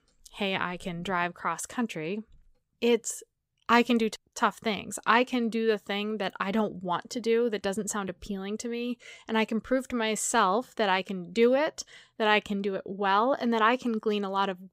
hey, I can drive cross country. It's I can do t- tough things. I can do the thing that I don't want to do that doesn't sound appealing to me. And I can prove to myself that I can do it, that I can do it well, and that I can glean a lot of